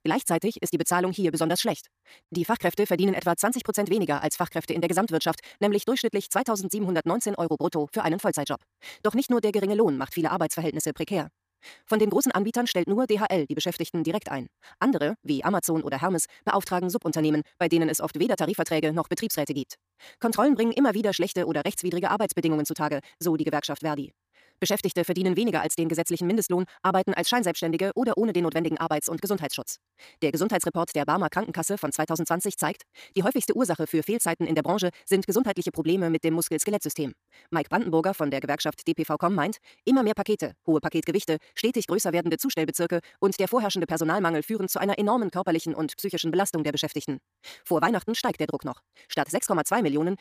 Gleichzeitig ist die Bezahlung hier besonders schlecht. Die Fachkräfte verdienen etwa 20 Prozent weniger als Fachkräfte in der Gesamtwirtschaft, nämlich durchschnittlich 2719 Euro brutto für einen Vollzeitjob. Doch nicht nur der geringe Lohn macht viele Arbeitsverhältnisse prekär. Von den großen Anbietern stellt nur DHL die Beschäftigten direkt ein. Andere, wie Amazon oder Hermes, beauftragen Subunternehmen, bei denen es oft weder Tarifverträge noch Betriebsräte gibt. Kontrollen bringen immer wieder schlechte oder rechtswidrige Arbeitsbedingungen zutage, so die Gewerkschaft Verdi. Beschäftigte verdienen weniger als den gesetzlichen Mindestlohn, arbeiten als Scheinselbstständige oder ohne den notwendigen Arbeits- und Gesundheitsschutz. Der Gesundheitsreport der Barmer Krankenkasse von 2020 zeigt: Die häufigste Ursache für Fehlzeiten in der Branche sind gesundheitliche Probleme mit dem Muskel-Skelettsystem. Mike Brandenburger von der Gewerkschaft dpv.com meint: Immer mehr Pakete. Hohe Paketgewichte, stetig größer werdende Zustellbezirke und der vorherrschende Personalmangel führen zu einer enormen körperlichen und psychischen Belastung der Beschäftigten. Vor Weihnachten steigt der Druck noch. Statt 6,2 Millionen